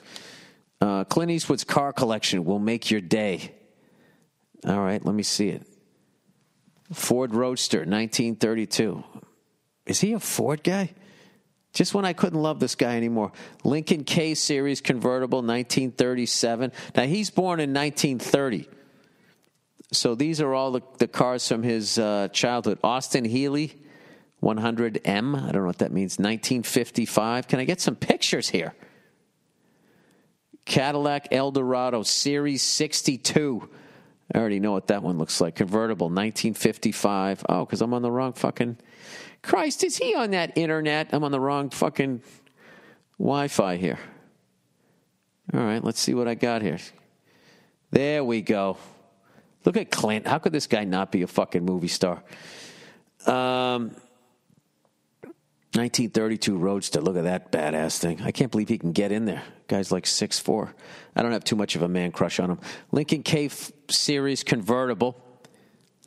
uh clint eastwood's car collection will make your day all right let me see it ford roadster 1932 is he a ford guy just when i couldn't love this guy anymore Lincoln K Series Convertible, 1937. Now, he's born in 1930. So, these are all the, the cars from his uh, childhood. Austin Healy 100M. I don't know what that means. 1955. Can I get some pictures here? Cadillac Eldorado Series 62. I already know what that one looks like. Convertible, 1955. Oh, because I'm on the wrong fucking. Christ, is he on that internet? I'm on the wrong fucking. Wi-Fi here. Alright, let's see what I got here. There we go. Look at Clint. How could this guy not be a fucking movie star? Um nineteen thirty-two Roadster. Look at that badass thing. I can't believe he can get in there. Guy's like six four. I don't have too much of a man crush on him. Lincoln K series convertible.